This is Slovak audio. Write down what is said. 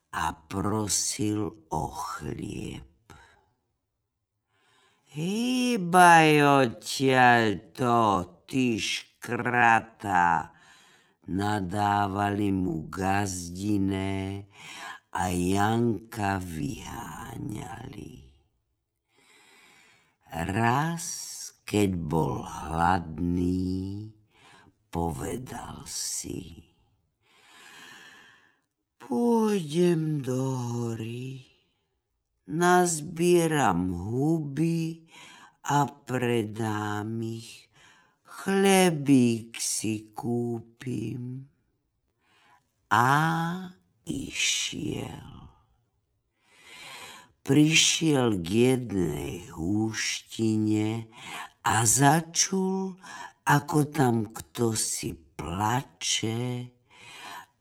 a prosil o chlieb. Hýbaj o to, ty škrata, nadávali mu gazdiné a Janka vyháňali. Raz, keď bol hladný, povedal si. Pôjdem do hory nazbieram huby a predám ich, chlebík si kúpim. A išiel. Prišiel k jednej húštine a začul, ako tam kto si plače